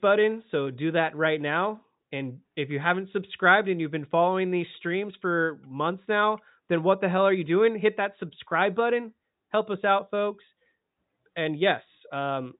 button so do that right now and if you haven't subscribed and you've been following these streams for months now then what the hell are you doing hit that subscribe button help us out folks and yes um